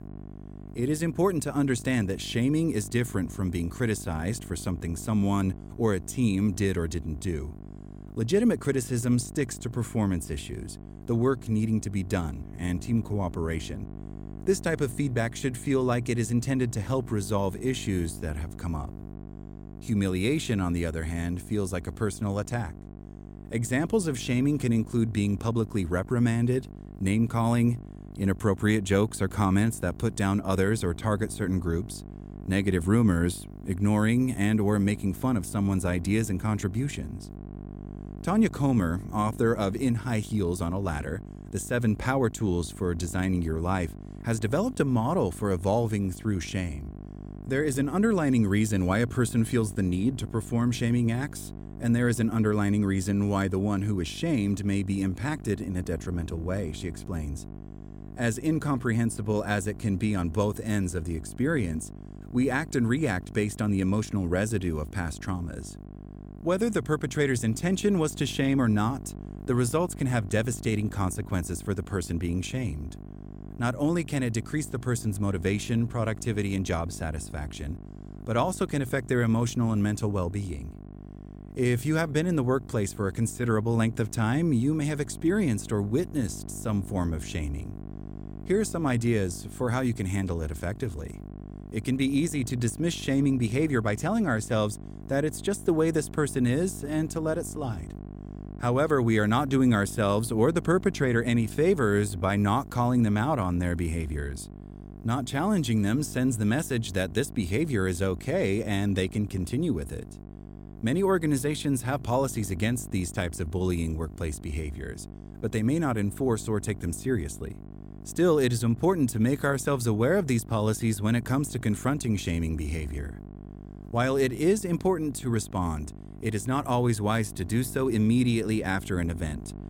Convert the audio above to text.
It is important to understand that shaming is different from being criticized for something someone or a team did or didn't do. Legitimate criticism sticks to performance issues, the work needing to be done, and team cooperation this type of feedback should feel like it is intended to help resolve issues that have come up. humiliation on the other hand feels like a personal attack examples of shaming can include being publicly reprimanded name calling inappropriate jokes or comments that put down others or target certain groups negative rumors ignoring and or making fun of someone's ideas and contributions. tanya comer author of in high heels on a ladder the seven power tools for designing your life. Has developed a model for evolving through shame. There is an underlining reason why a person feels the need to perform shaming acts, and there is an underlining reason why the one who is shamed may be impacted in a detrimental way, she explains. As incomprehensible as it can be on both ends of the experience, we act and react based on the emotional residue of past traumas. Whether the perpetrator's intention was to shame or not, the results can have devastating consequences for the person being shamed. Not only can it decrease the person's motivation, productivity, and job satisfaction, but also can affect their emotional and mental well being. If you have been in the workplace for a considerable length of time, you may have experienced or witnessed some form of shaming. Here are some ideas for how you can handle it effectively. It can be easy to dismiss shaming behavior by telling ourselves that it's just the way this person is and to let it slide. However, we are not doing ourselves or the perpetrator any favors by not calling them out on their behaviors. Not challenging them sends the message that this behavior is okay and they can continue with it. Many organizations have policies against these types of bullying workplace behaviors, but they may not enforce or take them seriously. Still, it is important to make ourselves aware of these policies when it comes to confronting shaming behavior. While it is important to respond, it is not always wise to do so immediately after an event,